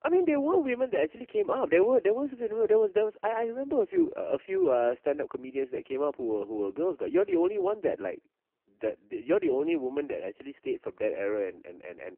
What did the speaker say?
i mean there were women that actually came up there were there was there was there was i, I remember a few uh, a few uh, stand up comedians that came up who were who were girls but you're the only one that like that you're the only woman that actually stayed from that era and, and and and